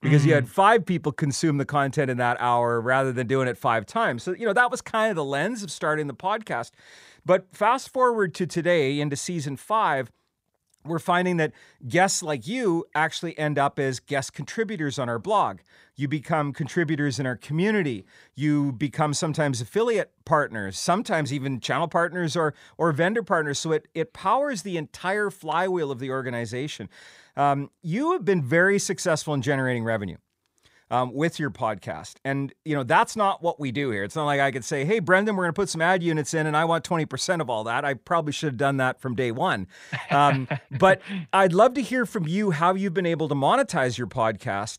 Because you had five people consume the content in that hour rather than doing it five times. So, you know, that was kind of the lens of starting the podcast. But fast forward to today into season five we're finding that guests like you actually end up as guest contributors on our blog you become contributors in our community you become sometimes affiliate partners sometimes even channel partners or or vendor partners so it, it powers the entire flywheel of the organization um, you have been very successful in generating revenue um, with your podcast, and you know that's not what we do here. It's not like I could say, "Hey, Brendan, we're going to put some ad units in, and I want twenty percent of all that." I probably should have done that from day one. Um, but I'd love to hear from you how you've been able to monetize your